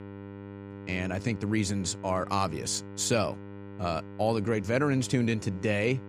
And I think the reasons are obvious. So, uh, all the great veterans tuned in today,